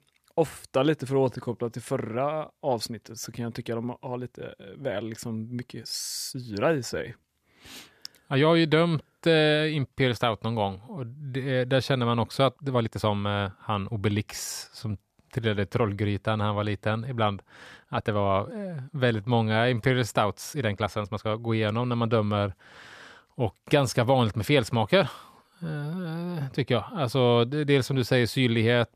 Ofta lite för att till förra avsnittet så kan jag tycka att de har lite väl liksom, mycket syra i sig. Ja, jag har ju dömt eh, Imperial Stout någon gång och det, där känner man också att det var lite som eh, han Obelix som trädde i trollgrytan när han var liten ibland. Att det var eh, väldigt många Imperial Stouts i den klassen som man ska gå igenom när man dömer och ganska vanligt med felsmaker. Uh, tycker jag. Alltså, det, dels som du säger, syrlighet,